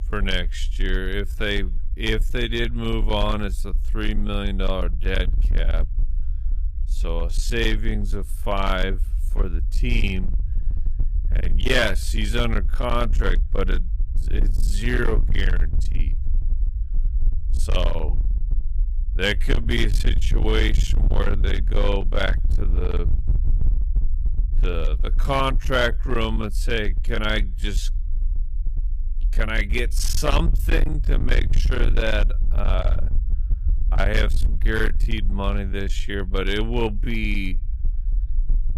for next year. If they if they did move on, it's a three million dollar dead cap so a savings of five for the team and yes he's under contract but it, it's zero guaranteed so there could be a situation where they go back to the, the the contract room and say can i just can i get something to make sure that uh, i have some guaranteed money this year but it will be